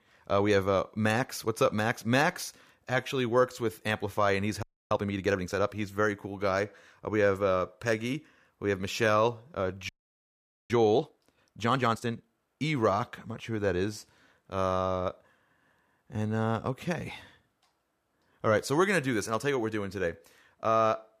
Uh, we have uh, max. what's up, max? max actually works with amplify, and he's helping me to get everything set up. he's a very cool guy. Uh, we have uh, peggy. we have michelle. Uh, joel. john johnston. e-rock. i'm not sure who that is. Uh, and, uh, okay. all right, so we're going to do this. and i'll tell you what we're doing today.